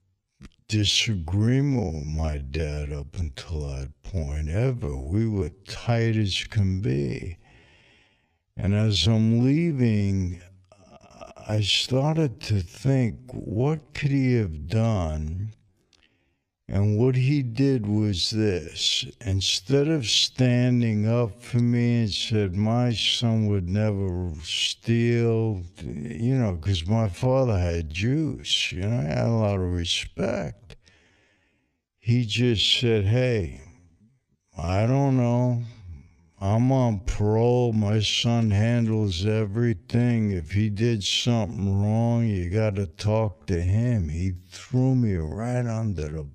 disagreement with my dad up until that point ever. We were tight as can be. And as I'm leaving, I started to think, what could he have done? And what he did was this instead of standing up for me and said, my son would never steal, you know, because my father had juice, you know, I had a lot of respect. He just said, hey, I don't know. I'm on parole. My son handles everything. If he did something wrong, you got to talk to him. He threw me right under the